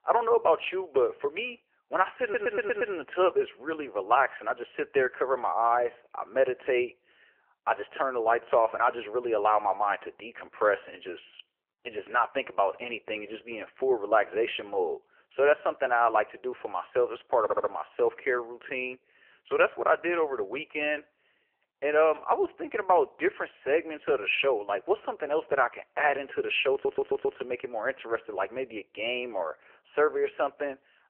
i don't know about you but for me when i sit in the tub it's really relaxing i just sit there cover my eyes i meditate i just turn the lights off and i just really allow my mind to decompress and just and just not think about anything and just be in full relaxation mode so that's something i like to do for myself as part of my self-care routine so that's what i did over the weekend and um i was thinking about different segments of the show like what's something else that i can add into the show to make it more interesting like maybe a game or survey or something